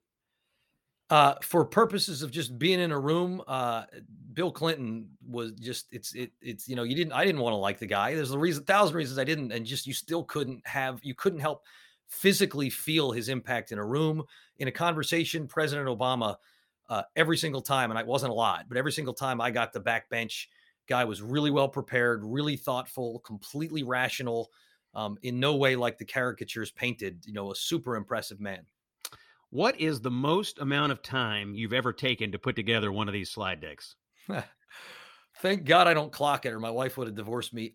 uh for purposes of just being in a room uh bill clinton was just it's it, it's you know you didn't i didn't want to like the guy there's a reason a thousand reasons i didn't and just you still couldn't have you couldn't help physically feel his impact in a room in a conversation president obama uh every single time and i wasn't a lot but every single time i got the back bench guy was really well prepared really thoughtful completely rational um in no way like the caricatures painted you know a super impressive man what is the most amount of time you've ever taken to put together one of these slide decks? Thank God I don't clock it, or my wife would have divorced me.